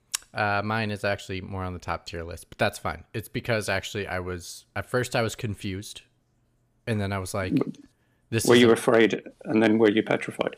Uh, mine is actually more on the top tier list, but that's fine. It's because actually, I was at first I was confused, and then I was like, "This." Were is you a- afraid? And then were you petrified?